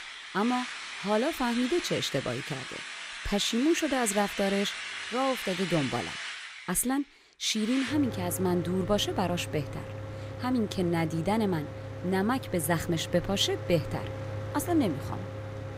اما حالا فهمیده چه اشتباهی کرده پشیمون شده از رفتارش را افتاده دنبالم اصلا شیرین همین که از من دور باشه براش بهتر همین که ندیدن من نمک به زخمش بپاشه بهتر اصلا نمیخوام